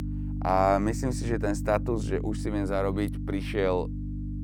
A myslím si, že ten status, že už si viem zarobiť, prišiel